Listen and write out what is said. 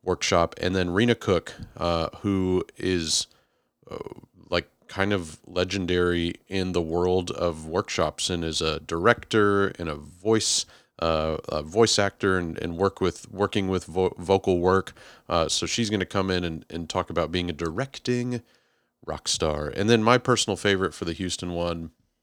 workshop. And then Rena Cook, uh, who is uh, like kind of legendary in the world of workshops and is a director and a voice uh, a voice actor and, and work with working with vo- vocal work. Uh, so she's going to come in and, and talk about being a directing. Rock star, and then my personal favorite for the Houston one,